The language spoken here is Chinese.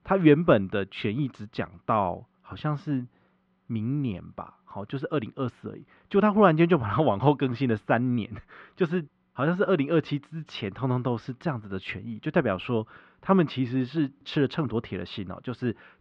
他原本的权益只讲到好像是明年吧，好，就是二零二四而已。就他忽然间就把它往后更新了三年，就是好像是二零二七之前，通通都是这样子的权益，就代表说他们其实是吃了秤砣铁了心哦，就是